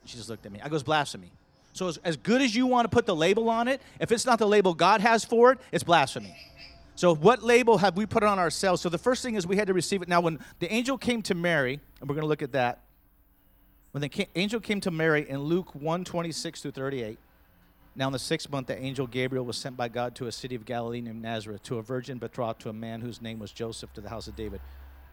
And she just looked at me. I go it's blasphemy. So as, as good as you want to put the label on it, if it's not the label God has for it, it's blasphemy. So what label have we put it on ourselves? So the first thing is we had to receive it. Now when the angel came to Mary, and we're going to look at that. When the came, angel came to Mary in Luke one twenty six through thirty eight. Now, in the sixth month, the angel Gabriel was sent by God to a city of Galilee named Nazareth, to a virgin betrothed to a man whose name was Joseph, to the house of David.